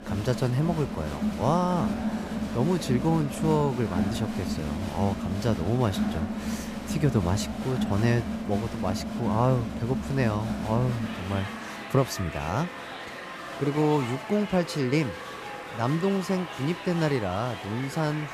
감자전 해 먹을 거예요. 와, 너무 즐거운 추억을 만드셨겠어요. 아, 감자 너무 맛있죠. 튀겨도 맛있고, 전에 먹어도 맛있고, 아유, 배고프네요. 아유, 정말 부럽습니다. 그리고 6087님 남동생 군입된 날이라 논산